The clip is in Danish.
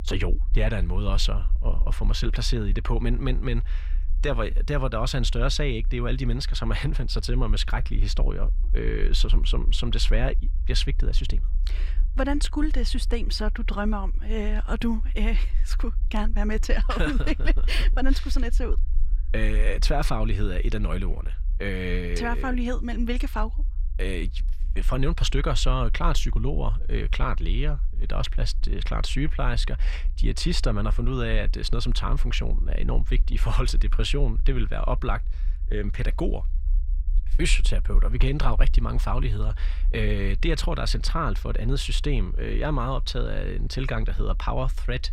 Så jo, det er der en måde også at, at, at få mig selv placeret i det på, men, men, men der, hvor, der hvor der også er en større sag, ikke, det er jo alle de mennesker, som har henvendt sig til mig med skrækkelige historier, øh, så, som, som, som desværre bliver svigtet af systemet. Hvordan skulle det system så, du drømmer om, øh, og du øh, skulle gerne være med til at udvikle? hvordan skulle sådan et se ud? Øh, tværfaglighed er et af nøgleordene. Øh, Tværfaglighed mellem hvilke faggrupper? Øh, for at nævne et par stykker, så klart psykologer, øh, klart læger, øh, der er også plads, øh, klart sygeplejersker, diætister, man har fundet ud af, at sådan noget som tarmfunktionen er enormt vigtigt i forhold til depression, det vil være oplagt, øh, pædagoger, fysioterapeuter, vi kan inddrage rigtig mange fagligheder. Øh, det, jeg tror, der er centralt for et andet system, øh, jeg er meget optaget af en tilgang, der hedder Power Threat